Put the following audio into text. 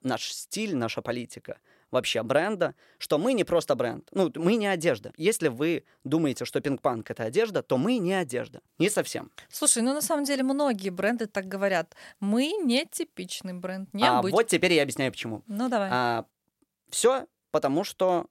наш стиль, наша политика вообще бренда, что мы не просто бренд, ну, мы не одежда. Если вы думаете, что пинг-панк — это одежда, то мы не одежда, не совсем. Слушай, ну, на самом деле, многие бренды так говорят. Мы не типичный бренд, не а, быть. Вот теперь я объясняю, почему. Ну, давай. А, все потому что